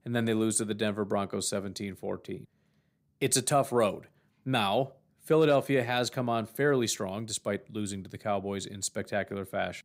and then they lose to the Denver Broncos 17-14. It's a tough road. Now, Philadelphia has come on fairly strong, despite losing to the Cowboys in spectacular